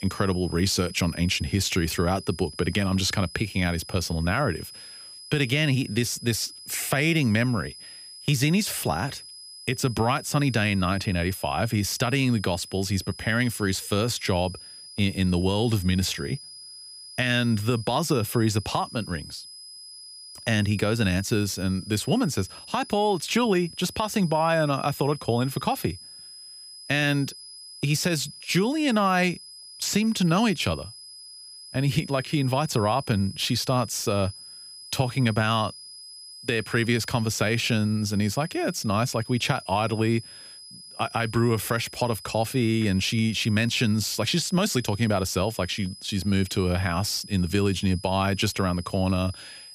incredible research on ancient history throughout the book, but again, I'm just kind of picking out his personal narrative. But again he this this fading memory. He's in his flat. It's a bright sunny day in 1985. He's studying the gospels, he's preparing for his first job in, in the world of ministry, and the buzzer for his apartment rings and he goes and answers and this woman says hi paul it's julie just passing by and I, I thought I'd call in for coffee and he says julie and i seem to know each other and he like he invites her up and she starts uh, talking about their previous conversations and he's like yeah it's nice like we chat idly I brew a fresh pot of coffee, and she, she mentions like she's mostly talking about herself. Like she, she's moved to a house in the village nearby, just around the corner,